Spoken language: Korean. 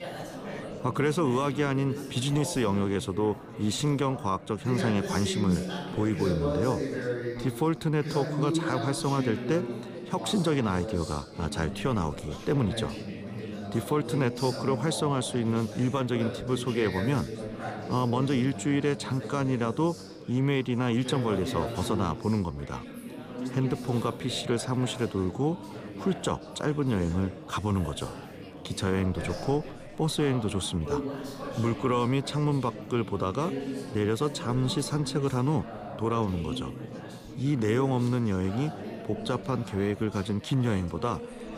그래서 의학이 아닌 비즈니스 영역에서도 이 신경과학적 현상에 관심을 보이고 있는데요. 디폴트 네트워크가 잘 활성화될 때 혁신적인 아이디어가 잘 튀어나오기 때문이죠. 디폴트 네트워크를 활성화할 수 있는 일반적인 팁을 소개해 보면, 먼저 일주일에 잠깐이라도 이메일이나 일정 관리에서 벗어나 보는 겁니다. 핸드폰과 PC를 사무실에 돌고 훌쩍 짧은 여행을 가보는 거죠. 기차 여행도 좋고, 버스 여행도 좋습니다. 물끄러움이 창문 밖을 보다가 내려서 잠시 산책을 한후 돌아오는 거죠. 이 내용 없는 여행이 복잡한 계획을 가진 긴 여행보다